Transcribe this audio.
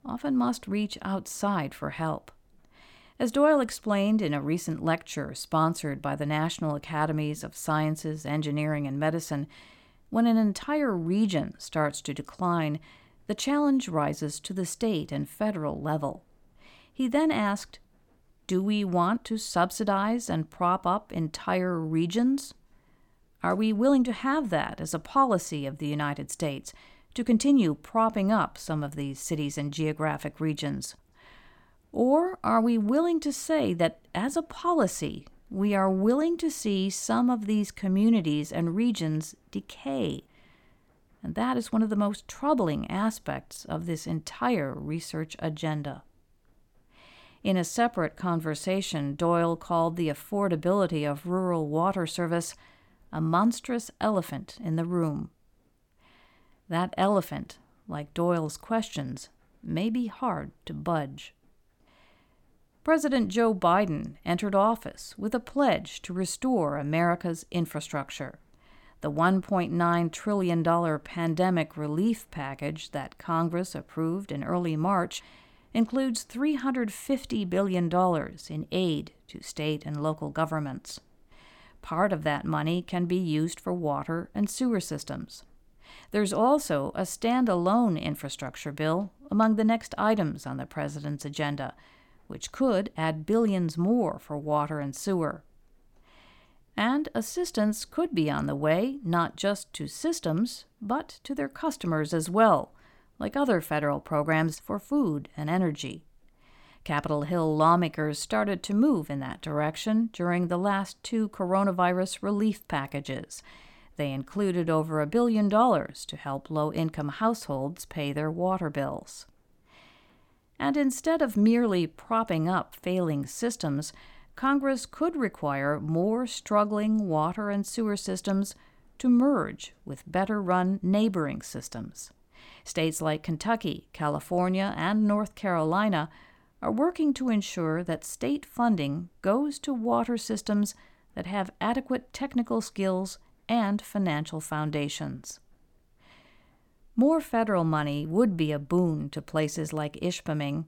often must reach outside for help. As Doyle explained in a recent lecture sponsored by the National Academies of Sciences, Engineering, and Medicine, when an entire region starts to decline, the challenge rises to the state and federal level. He then asked Do we want to subsidize and prop up entire regions? Are we willing to have that as a policy of the United States to continue propping up some of these cities and geographic regions? Or are we willing to say that as a policy, we are willing to see some of these communities and regions decay? And that is one of the most troubling aspects of this entire research agenda. In a separate conversation, Doyle called the affordability of rural water service a monstrous elephant in the room. That elephant, like Doyle's questions, may be hard to budge. President Joe Biden entered office with a pledge to restore America's infrastructure. The $1.9 trillion pandemic relief package that Congress approved in early March includes $350 billion in aid to state and local governments. Part of that money can be used for water and sewer systems. There's also a standalone infrastructure bill among the next items on the president's agenda. Which could add billions more for water and sewer. And assistance could be on the way not just to systems, but to their customers as well, like other federal programs for food and energy. Capitol Hill lawmakers started to move in that direction during the last two coronavirus relief packages. They included over a billion dollars to help low income households pay their water bills. And instead of merely propping up failing systems, Congress could require more struggling water and sewer systems to merge with better run neighboring systems. States like Kentucky, California, and North Carolina are working to ensure that state funding goes to water systems that have adequate technical skills and financial foundations more federal money would be a boon to places like ishpeming